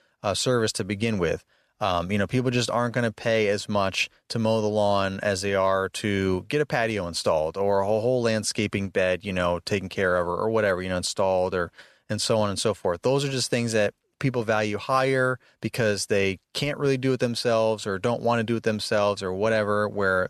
uh, service to begin with. Um, you know, people just aren't going to pay as much to mow the lawn as they are to get a patio installed or a whole, whole landscaping bed. You know, taken care of or, or whatever. You know, installed or and so on and so forth. Those are just things that. People value higher because they can 't really do it themselves or don't want to do it themselves or whatever where